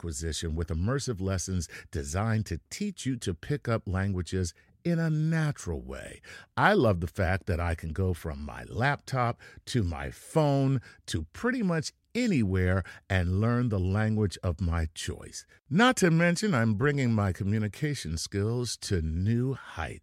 with immersive lessons designed to teach you to pick up languages in a natural way. I love the fact that I can go from my laptop to my phone to pretty much Anywhere and learn the language of my choice. Not to mention, I'm bringing my communication skills to new